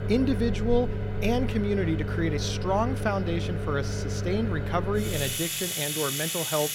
individual, and community to create a strong foundation for a sustained recovery in addiction and or mental health